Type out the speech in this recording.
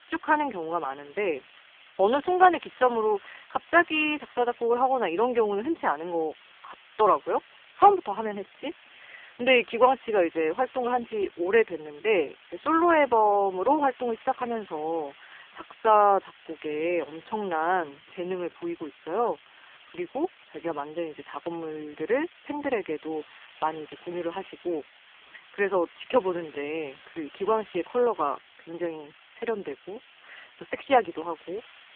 쭉 하는 경우가 많은데, 어느 순간의 기점으로 갑자기 작사 작곡을 하거나 이런 경우는 흔치 않은 것 같더라고요. 처음부터 하면 했지. 근데 이 기광 씨가 이제 활동을 한지 오래 됐는데 솔로 앨범으로 활동을 시작하면서 작사 작곡에 엄청난 재능을 보이고 있어요. 그리고 자기가 만든 이제 작업물들을 팬들에게도 많이 이제 공유를 하시고 그래서 지켜보는데 그 기광 씨의 컬러가 굉장히 세련되고 또 섹시하기도 하고.